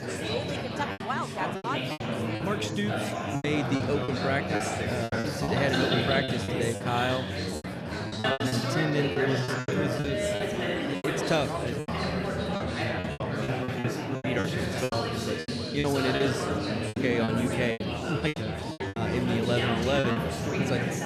your daily kentucky wildcats podcast mark stoops made the open practice Uh, to, had an open practice today kyle uh, i was in attendance it was a, it was a, it, it's tough as we i feel like we, we talk about we just repeat ourselves so often but you know when it is UK on UK, like a uh, in the eleven on eleven, it's like